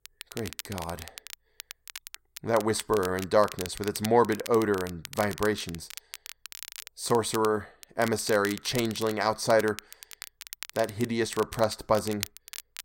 Great God. That whisperer in darkness with its morbid odor and vibrations. Sorcerer, emissary, changeling, outsider. That hideous repressed buzzing.